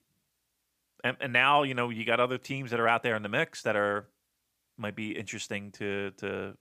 and and now you know you got other teams that are out there in the mix that are might be interesting to to